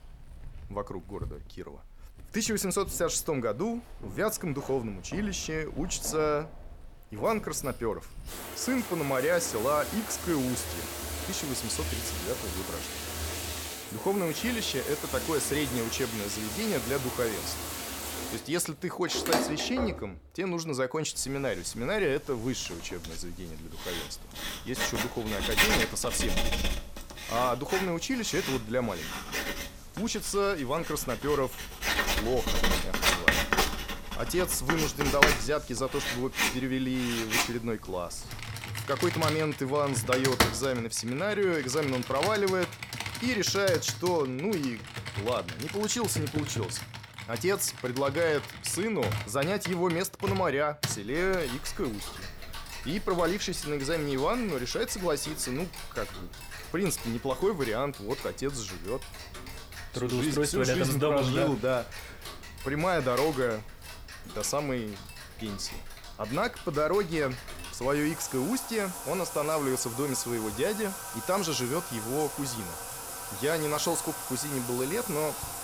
вокруг города Кирова. В 1856 году в Вятском духовном училище учится Иван Красноперов, сын Пономаря села Икское Устье, 1839 года рождения. Духовное училище – это такое среднее учебное заведение для духовенства. То есть, если ты хочешь стать священником, тебе нужно закончить семинарию. Семинария – это высшее учебное заведение для духовенства. Есть еще духовная академия, это совсем высшее. А духовное училище – это вот для маленьких. Учится Иван Красноперов плохо, мягко говоря. Отец вынужден давать взятки за то, чтобы его перевели в очередной класс. В какой-то момент Иван сдает экзамены в семинарию, экзамен он проваливает и решает, что ну и ладно, не получилось, не получилось. Отец предлагает сыну занять его место по Пономаря в селе Икское Устье. И провалившийся на экзамене Иван решает согласиться. Ну, как бы, в принципе, неплохой вариант. Вот, отец живет, Всю жизнь, всю жизнь дома, прожил, да? да. Прямая дорога до самой пенсии. Однако по дороге в свое икское устье он останавливается в доме своего дяди и там же живет его кузина. Я не нашел, сколько кузине было лет, но